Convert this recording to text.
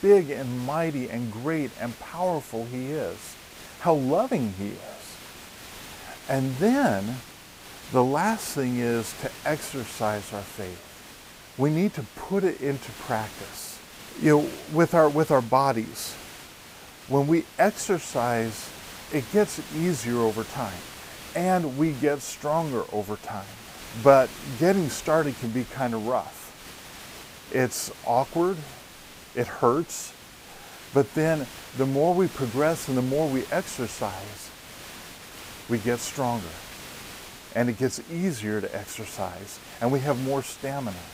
big and mighty and great and powerful he is. How loving he is. And then the last thing is to exercise our faith. We need to put it into practice. You know, with our, with our bodies, when we exercise, it gets easier over time and we get stronger over time. But getting started can be kind of rough. It's awkward, it hurts. But then the more we progress and the more we exercise, we get stronger and it gets easier to exercise and we have more stamina.